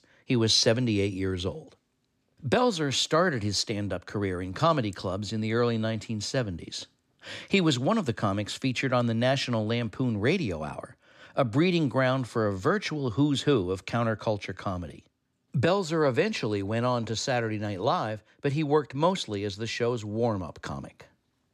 He was 78 years old. Belzer started his stand up career in comedy clubs in the early 1970s. He was one of the comics featured on the National Lampoon Radio Hour, a breeding ground for a virtual who's who of counterculture comedy. Belzer eventually went on to Saturday Night Live, but he worked mostly as the show's warm up comic.